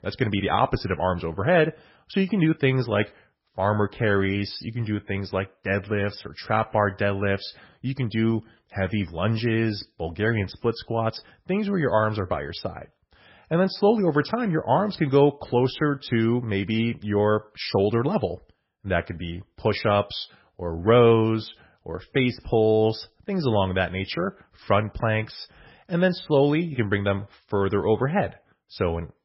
that's going to be the opposite of arms overhead so you can do things like farmer carries you can do things like deadlifts or trap bar deadlifts you can do heavy lunges bulgarian split squats things where your arms are by your side and then slowly over time your arms can go closer to maybe your shoulder level that could be push-ups or rows or face pulls things along that nature front planks and then slowly you can bring them further overhead so an